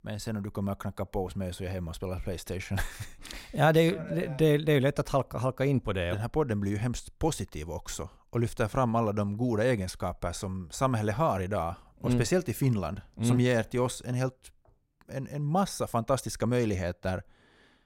Men sen om du kommer att knacka på hos mig, så är jag hemma och spelar Playstation. Ja, det är ju det det lätt att halka, halka in på det. Den här podden blir ju hemskt positiv också. Och lyfter fram alla de goda egenskaper som samhället har idag. Och mm. speciellt i Finland. Mm. Som ger till oss en, helt, en, en massa fantastiska möjligheter.